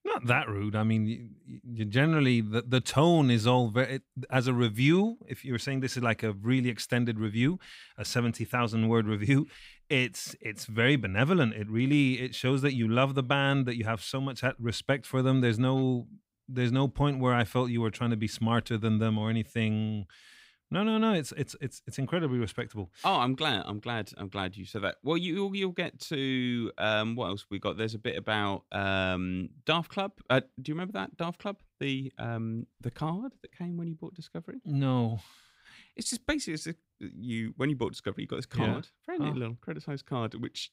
not that rude i mean you, you generally the, the tone is all very it, as a review if you're saying this is like a really extended review a 70 000 word review it's it's very benevolent it really it shows that you love the band that you have so much respect for them there's no there's no point where I felt you were trying to be smarter than them or anything. No, no, no. It's it's it's it's incredibly respectable. Oh, I'm glad. I'm glad. I'm glad you said that. Well, you you'll get to um, what else we got. There's a bit about um, Daft Club. Uh, do you remember that Daft Club? The um, the card that came when you bought Discovery. No, it's just basically it's just you when you bought Discovery, you got this card, yeah. friendly oh. a little credit size card, which